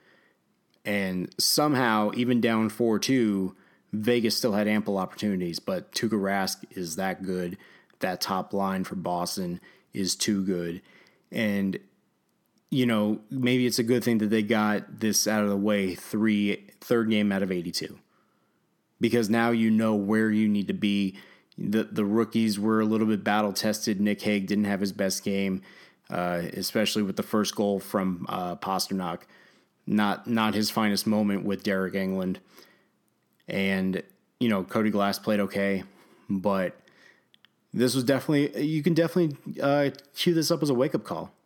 And somehow, even down 4-2, Vegas still had ample opportunities, but Tuka Rask is that good. That top line for Boston is too good. And, you know, maybe it's a good thing that they got this out of the way three third game out of 82. Because now you know where you need to be. The the rookies were a little bit battle tested. Nick Hague didn't have his best game, uh, especially with the first goal from uh, Posternak. Not not his finest moment with Derek England. and you know Cody Glass played okay, but this was definitely you can definitely uh, cue this up as a wake up call